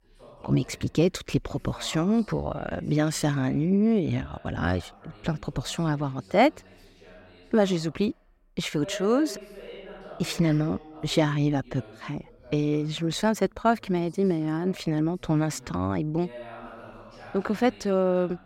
et euh, on m'expliquait toutes les proportions pour euh, bien faire un nu. Et alors, voilà, j'ai plein de proportions à avoir en tête. Ben, je les oublie, et je fais autre chose. Et finalement, j'y arrive à peu près. Et je me souviens de cette preuve qui m'avait dit, mais Anne, finalement, ton instinct est bon. Donc, en fait,